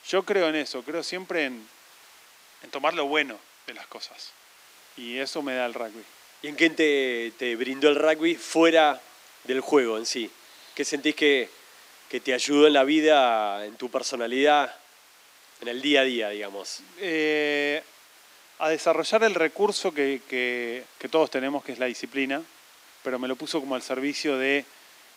yo creo en eso. Creo siempre en, en tomar lo bueno de las cosas. Y eso me da el rugby. ¿Y en quién te, te brindó el rugby fuera del juego en sí? ¿Qué sentís que que te ayudó en la vida, en tu personalidad, en el día a día, digamos. Eh, a desarrollar el recurso que, que, que todos tenemos, que es la disciplina, pero me lo puso como al servicio de